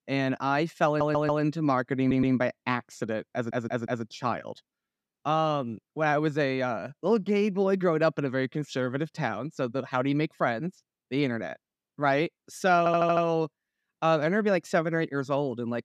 and I fell into marketing by accident as a child. Um, when I was a uh, little gay boy growing up in a very conservative town, so the, how do you make friends? The Internet. Right. So I'd never be like seven or eight years old. And